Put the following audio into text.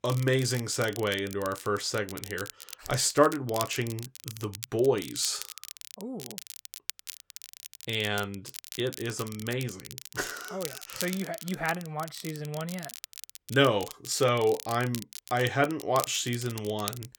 amazing segue into our first segment here. I started watching The Boys. Oh. And it is amazing. oh yeah. So you ha- you hadn't watched season 1 yet. No, so I'm I hadn't watched season 1